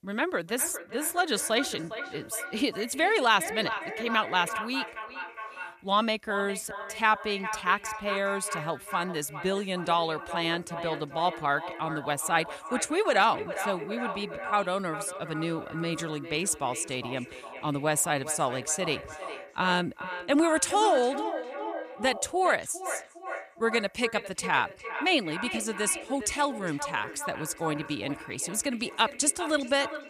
remember this this legislation is it's very last minute it came out last week lawmakers tapping taxpayers to help fund this billion-dollar plan to build a ballpark on the west side, which we would own. so we would be proud owners of a new major league baseball stadium on the west side of salt lake city. Um, and we were told that tourists were going to pick up the tab, mainly because of this hotel room tax that was going to be increased. it was going to be up just a little bit,